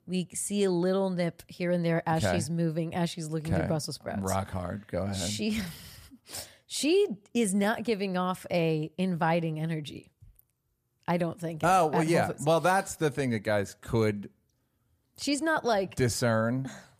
we see a little nip here and there as okay. she's moving, as she's looking okay. through Brussels sprouts. Rock hard. Go ahead. She she is not giving off a inviting energy. I don't think. Oh at, well, at yeah. Both. Well, that's the thing that guys could. She's not like discern.